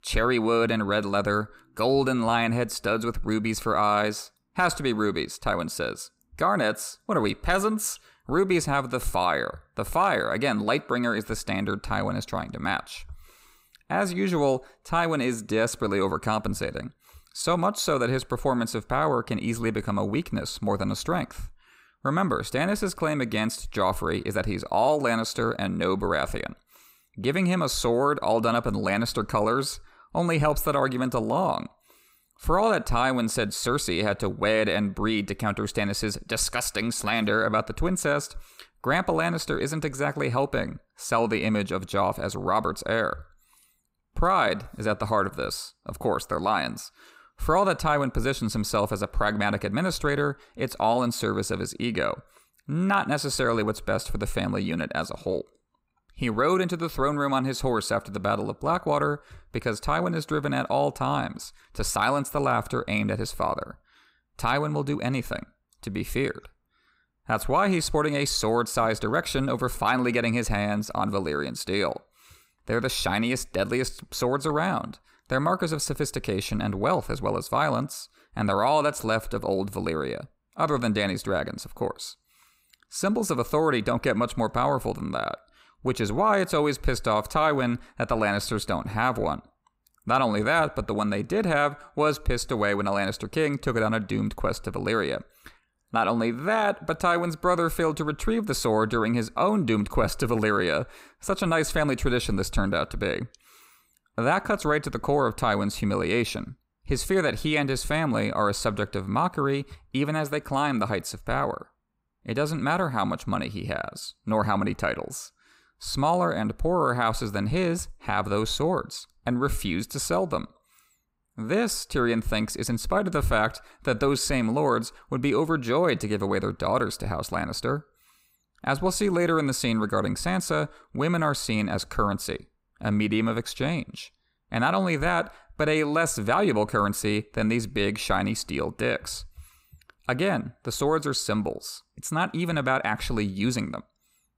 Cherry wood and red leather, golden lionhead studs with rubies for eyes. Has to be rubies, Tywin says. Garnets? What are we, peasants? Rubies have the fire. The fire, again, Lightbringer is the standard Tywin is trying to match. As usual, Tywin is desperately overcompensating, so much so that his performance of power can easily become a weakness more than a strength. Remember, Stannis' claim against Joffrey is that he's all Lannister and no Baratheon. Giving him a sword all done up in Lannister colors only helps that argument along. For all that Tywin said Cersei had to wed and breed to counter Stannis' disgusting slander about the Twincest, Grandpa Lannister isn't exactly helping sell the image of Joff as Robert's heir. Pride is at the heart of this. Of course, they're lions. For all that Tywin positions himself as a pragmatic administrator, it's all in service of his ego, not necessarily what's best for the family unit as a whole. He rode into the throne room on his horse after the Battle of Blackwater because Tywin is driven at all times to silence the laughter aimed at his father. Tywin will do anything to be feared. That's why he's sporting a sword sized erection over finally getting his hands on Valyrian Steel. They're the shiniest, deadliest swords around. They're markers of sophistication and wealth as well as violence, and they're all that's left of old Valyria. Other than Danny's dragons, of course. Symbols of authority don't get much more powerful than that, which is why it's always pissed off Tywin that the Lannisters don't have one. Not only that, but the one they did have was pissed away when a Lannister King took it on a doomed quest to Valyria. Not only that, but Tywin's brother failed to retrieve the sword during his own doomed quest to Illyria. Such a nice family tradition, this turned out to be. That cuts right to the core of Tywin's humiliation his fear that he and his family are a subject of mockery even as they climb the heights of power. It doesn't matter how much money he has, nor how many titles. Smaller and poorer houses than his have those swords and refuse to sell them. This, Tyrion thinks, is in spite of the fact that those same lords would be overjoyed to give away their daughters to House Lannister. As we'll see later in the scene regarding Sansa, women are seen as currency, a medium of exchange. And not only that, but a less valuable currency than these big, shiny steel dicks. Again, the swords are symbols. It's not even about actually using them,